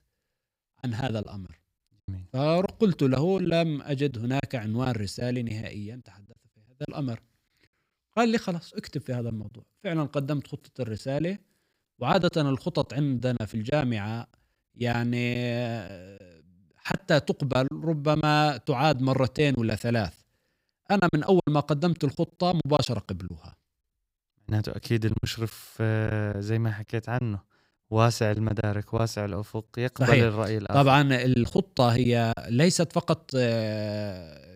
عن هذا الأمر. جميل. فقلت له لم أجد هناك عنوان رسالة نهائيا تحدث في هذا الأمر. قال لي خلاص اكتب في هذا الموضوع. فعلا قدمت خطة الرسالة وعادة الخطط عندنا في الجامعة يعني حتى تقبل ربما تعاد مرتين ولا ثلاث انا من اول ما قدمت الخطه مباشره قبلوها معناته اكيد المشرف زي ما حكيت عنه واسع المدارك واسع الافق يقبل بحيط. الراي الاخر طبعا الخطه هي ليست فقط